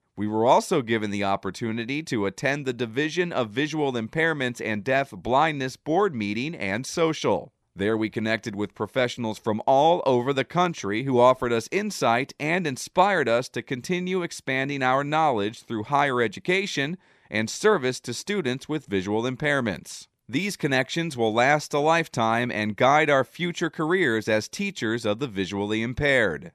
We were also given the opportunity to attend the Division of Visual Impairments and Deaf Blindness board meeting and social. There we connected with professionals from all over the country who offered us insight and inspired us to continue expanding our knowledge through higher education and service to students with visual impairments. These connections will last a lifetime and guide our future careers as teachers of the visually impaired.